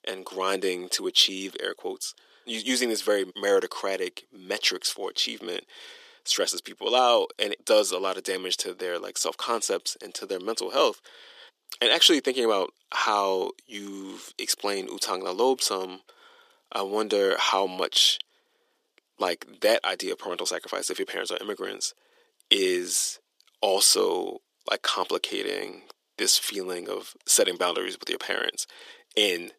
and grinding to achieve air quotes using this very meritocratic metrics for achievement stresses people out and it does a lot of damage to their like self-concepts and to their mental health and actually thinking about how you've explained utang la loob, some I wonder how much like that idea of parental sacrifice if your parents are immigrants is also like complicating this feeling of setting boundaries with your parents in